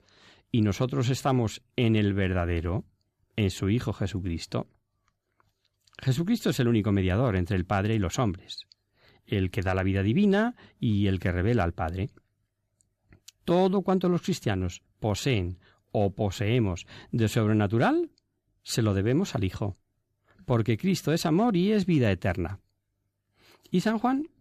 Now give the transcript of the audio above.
y nosotros estamos en el verdadero, en su Hijo Jesucristo. Jesucristo es el único mediador entre el Padre y los hombres, el que da la vida divina y el que revela al Padre todo cuanto los cristianos poseen o poseemos de sobrenatural se lo debemos al Hijo, porque Cristo es amor y es vida eterna. Y San Juan